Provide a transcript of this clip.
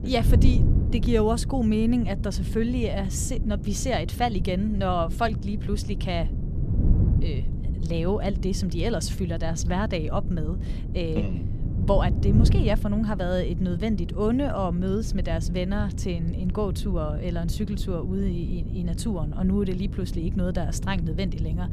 ja fordi det giver jo også god mening at der selvfølgelig er når vi ser et fald igen når folk lige pludselig kan øh, lave alt det som de ellers fylder deres hverdag op med øh, mm. Hvor at det måske, ja, for nogen har været et nødvendigt onde at mødes med deres venner til en, en gåtur eller en cykeltur ude i, i, i naturen, og nu er det lige pludselig ikke noget, der er strengt nødvendigt længere.